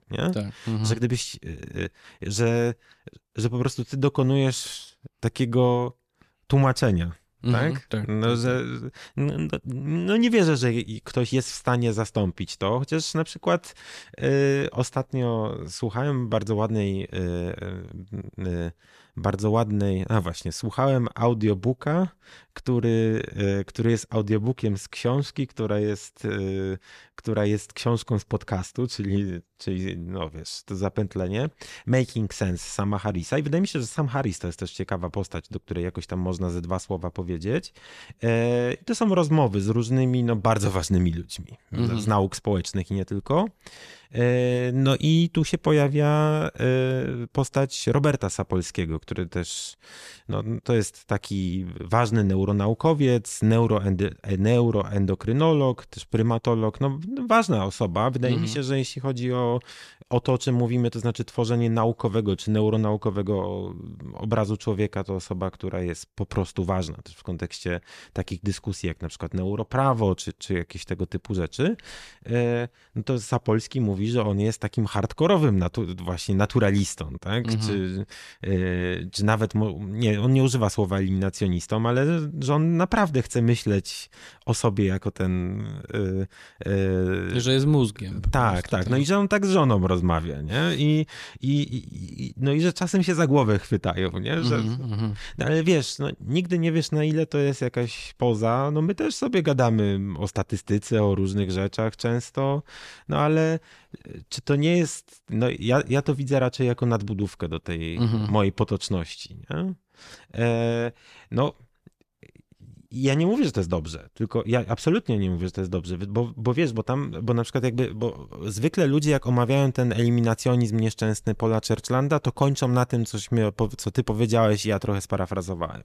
nie? Tak, uh-huh. Że gdybyś, że, że, po prostu ty dokonujesz takiego tłumaczenia, uh-huh, tak? tak? No, że, no, no, nie wierzę, że ktoś jest w stanie zastąpić to, chociaż na przykład y, ostatnio słuchałem bardzo ładnej y, y, y, bardzo ładnej, a właśnie, słuchałem audiobooka, który, y, który jest audiobookiem z książki, która jest, y, która jest książką z podcastu, czyli, czyli, no wiesz, to zapętlenie Making Sense Sama Harisa. I wydaje mi się, że Sam Harris to jest też ciekawa postać, do której jakoś tam można ze dwa słowa powiedzieć. Yy, to są rozmowy z różnymi, no bardzo ważnymi ludźmi mm-hmm. no, z nauk społecznych i nie tylko. Yy, no i tu się pojawia yy, postać Roberta Sapolskiego który też, no, to jest taki ważny neuronaukowiec, neuroend- neuroendokrynolog, też prymatolog, no, ważna osoba. Wydaje mhm. mi się, że jeśli chodzi o, o to, o czym mówimy, to znaczy tworzenie naukowego, czy neuronaukowego obrazu człowieka, to osoba, która jest po prostu ważna też w kontekście takich dyskusji, jak na przykład neuroprawo, czy, czy jakieś tego typu rzeczy, yy, no to Zapolski mówi, że on jest takim hardkorowym natu- właśnie naturalistą, tak? mhm. czy yy, czy nawet nie, On nie używa słowa eliminacjonistą, ale że on naprawdę chce myśleć o sobie jako ten... Yy, yy, że jest mózgiem. Tak, prostu, tak, tak. No i że on tak z żoną rozmawia, nie? I, i, i, no i że czasem się za głowę chwytają, nie? Że, mhm, no, ale wiesz, no, nigdy nie wiesz na ile to jest jakaś poza. No my też sobie gadamy o statystyce, o różnych rzeczach często, no ale... Czy to nie jest, no ja, ja to widzę raczej jako nadbudówkę do tej mhm. mojej potoczności. Nie? E, no, ja nie mówię, że to jest dobrze, tylko ja absolutnie nie mówię, że to jest dobrze, bo, bo wiesz, bo tam, bo na przykład, jakby, bo zwykle ludzie, jak omawiają ten eliminacjonizm nieszczęsny Pola Churchlanda, to kończą na tym, coś co Ty powiedziałeś, i ja trochę